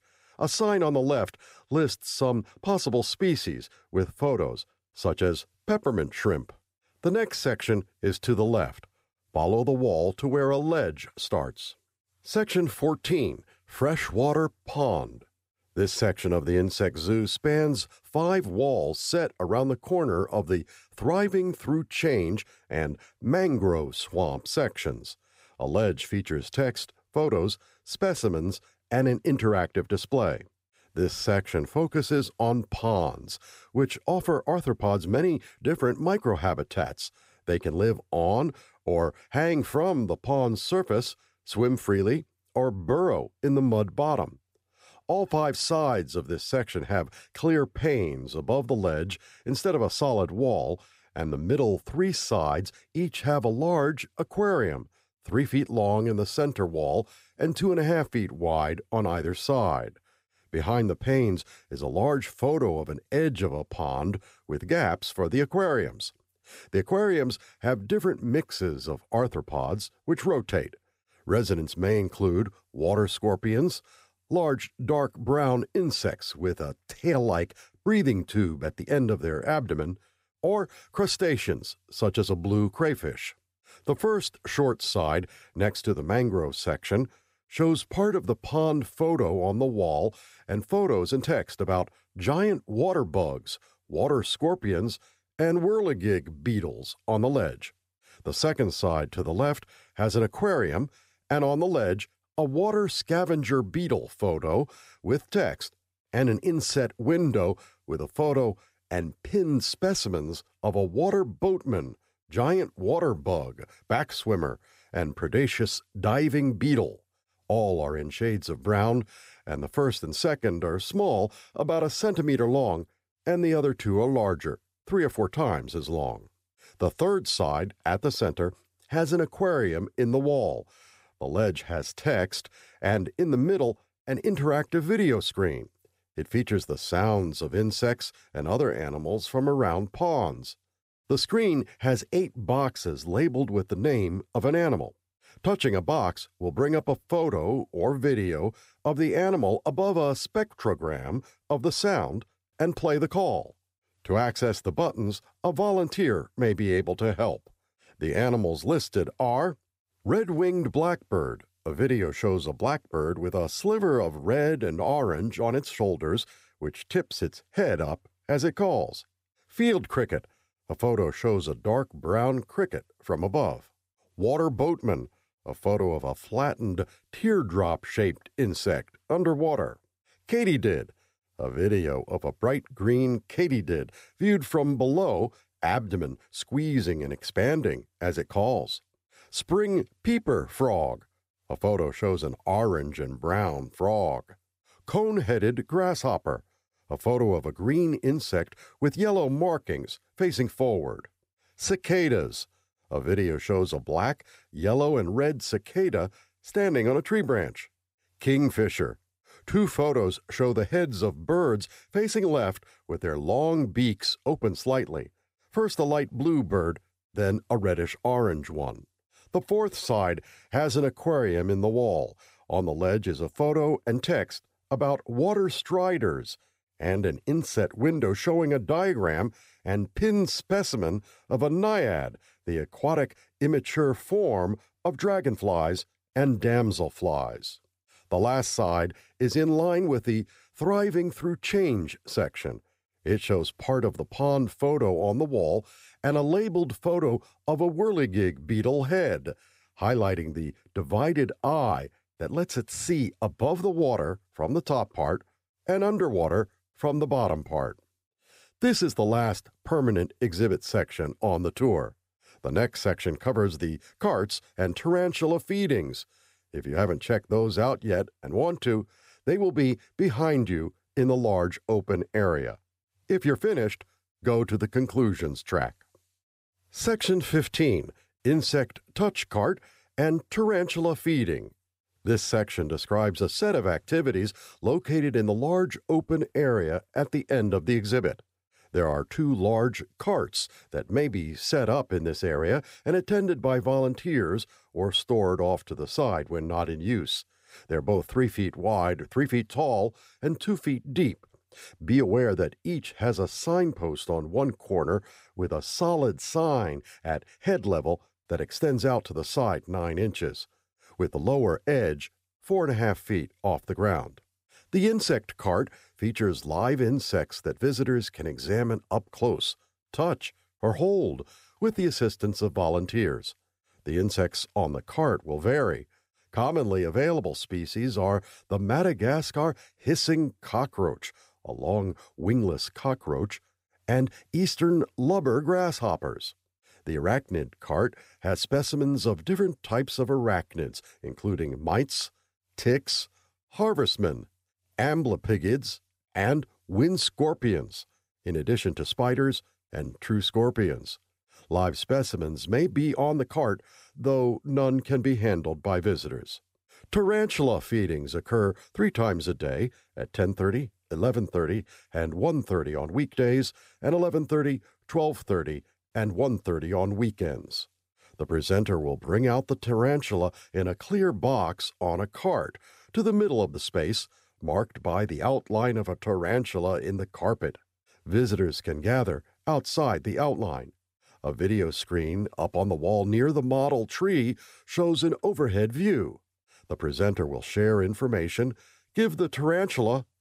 A sign on the left lists some possible species with photos, such as peppermint shrimp. The next section is to the left. Follow the wall to where a ledge starts. Section 14 Freshwater Pond. This section of the insect zoo spans five walls set around the corner of the Thriving Through Change and Mangrove Swamp sections. A ledge features text, photos, specimens, and an interactive display. This section focuses on ponds, which offer arthropods many different microhabitats. They can live on or hang from the pond's surface. Swim freely, or burrow in the mud bottom. All five sides of this section have clear panes above the ledge instead of a solid wall, and the middle three sides each have a large aquarium, three feet long in the center wall and two and a half feet wide on either side. Behind the panes is a large photo of an edge of a pond with gaps for the aquariums. The aquariums have different mixes of arthropods which rotate. Residents may include water scorpions, large dark brown insects with a tail like breathing tube at the end of their abdomen, or crustaceans such as a blue crayfish. The first short side, next to the mangrove section, shows part of the pond photo on the wall and photos and text about giant water bugs, water scorpions, and whirligig beetles on the ledge. The second side to the left has an aquarium. And on the ledge, a water scavenger beetle photo with text and an inset window with a photo and pinned specimens of a water boatman, giant water bug, back swimmer, and predaceous diving beetle. All are in shades of brown, and the first and second are small, about a centimeter long, and the other two are larger, three or four times as long. The third side, at the center, has an aquarium in the wall. The ledge has text and, in the middle, an interactive video screen. It features the sounds of insects and other animals from around ponds. The screen has eight boxes labeled with the name of an animal. Touching a box will bring up a photo or video of the animal above a spectrogram of the sound and play the call. To access the buttons, a volunteer may be able to help. The animals listed are. Red winged blackbird. A video shows a blackbird with a sliver of red and orange on its shoulders, which tips its head up as it calls. Field cricket. A photo shows a dark brown cricket from above. Water boatman. A photo of a flattened, teardrop shaped insect underwater. Katydid. A video of a bright green katydid viewed from below, abdomen squeezing and expanding as it calls. Spring peeper frog. A photo shows an orange and brown frog. Cone headed grasshopper. A photo of a green insect with yellow markings facing forward. Cicadas. A video shows a black, yellow, and red cicada standing on a tree branch. Kingfisher. Two photos show the heads of birds facing left with their long beaks open slightly. First a light blue bird, then a reddish orange one. The fourth side has an aquarium in the wall. On the ledge is a photo and text about water striders and an inset window showing a diagram and pinned specimen of a naiad, the aquatic immature form of dragonflies and damselflies. The last side is in line with the Thriving Through Change section. It shows part of the pond photo on the wall. And a labeled photo of a whirligig beetle head, highlighting the divided eye that lets it see above the water from the top part and underwater from the bottom part. This is the last permanent exhibit section on the tour. The next section covers the carts and tarantula feedings. If you haven't checked those out yet and want to, they will be behind you in the large open area. If you're finished, go to the conclusions track. Section 15 Insect Touch Cart and Tarantula Feeding. This section describes a set of activities located in the large open area at the end of the exhibit. There are two large carts that may be set up in this area and attended by volunteers or stored off to the side when not in use. They are both three feet wide, three feet tall, and two feet deep. Be aware that each has a signpost on one corner with a solid sign at head level that extends out to the side nine inches with the lower edge four and a half feet off the ground. The insect cart features live insects that visitors can examine up close, touch, or hold with the assistance of volunteers. The insects on the cart will vary commonly available species are the Madagascar hissing cockroach a long wingless cockroach, and eastern lubber grasshoppers. The arachnid cart has specimens of different types of arachnids, including mites, ticks, harvestmen, amblypygids, and wind scorpions, in addition to spiders and true scorpions. Live specimens may be on the cart, though none can be handled by visitors. Tarantula feedings occur three times a day at 10.30 11:30 and 1:30 on weekdays and 11:30, 12:30 and 1:30 on weekends. The presenter will bring out the tarantula in a clear box on a cart to the middle of the space marked by the outline of a tarantula in the carpet. Visitors can gather outside the outline. A video screen up on the wall near the model tree shows an overhead view. The presenter will share information Give the tarantula